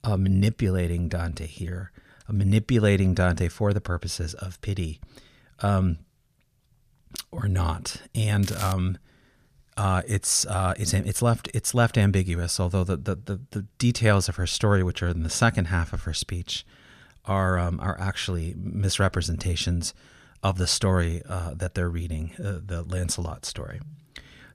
uh, manipulating Dante here, manipulating Dante for the purposes of pity, um, or not? And um, uh, it's, uh, it's, in, it's left it's left ambiguous. Although the, the, the, the details of her story, which are in the second half of her speech, are um, are actually misrepresentations of the story uh, that they're reading, uh, the Lancelot story.